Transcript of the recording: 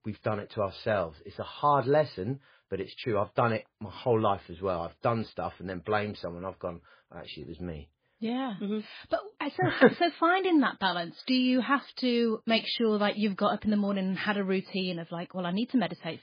We've done it to ourselves. It's a hard lesson, but it's true. I've done it my whole life as well. I've done stuff and then blamed someone. I've gone. Oh, actually, it was me. Yeah, mm-hmm. but. So so finding that balance do you have to make sure that you've got up in the morning and had a routine of like well I need to meditate